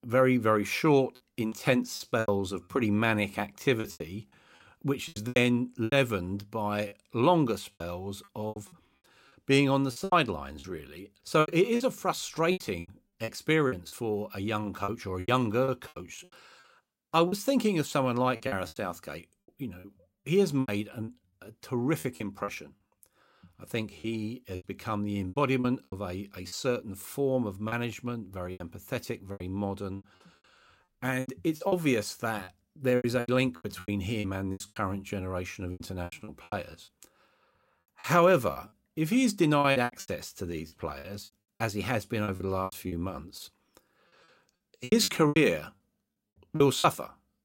very very short, intense spells of pretty manic activity. Which is then leavened by longer spells of being on the sidelines, really. So it is a frustrating experience for a young coach or a younger coach. I was thinking of someone like Gareth Southgate. You know, he has made an, a terrific impression. I think he has become the embodiment of a, a certain form of management, very empathetic, very modern. And it's obvious that. There is a link between him and this current generation of international players. However, if he's denied access to these players, as he has been over the last few months, his career will suffer.